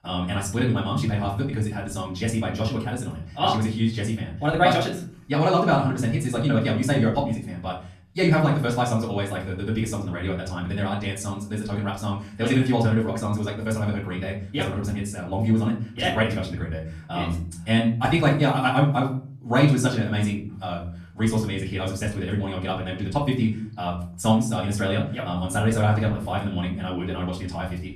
Um, and I split it with my mum. She paid half of it because it had the song Jesse by Joshua Caddison on it. Oh. And she was a huge Jesse fan. One of the great but, Joshes. Yeah, what I loved about 100% Hits is like, you know, like, yeah, you say you're a pop music fan, but... Yeah, you have like the first five songs are always like the, the, the biggest songs on the radio at that time. But then there are dance songs. There's a the token rap song. There yeah. was even a few alternative rock songs. It was like the first time I ever heard Green Day yep. was on 100 percent hits. Uh, Longview was on it, which yeah. is a great introduction to Green Day. Um, it is. And I think like yeah, I'm I, I've Rage was such an amazing uh, resource for me as a kid. I was obsessed with it. Every morning I would get up and they would do the top fifty. Uh, Songs uh, in Australia yep. um, on Saturday. So I'd have to get up at like five in the morning and I would, and I would watch the entire 50.